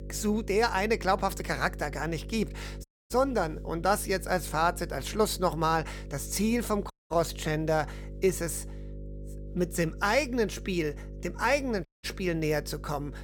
der eine glaubhafte Charakter gar nicht gibt, sondern und das jetzt als Fazit, als Schluss nochmal, das Ziel vom Crossgender ist es mit dem eigenen Spiel, dem eigenen Spiel näher zu kommen,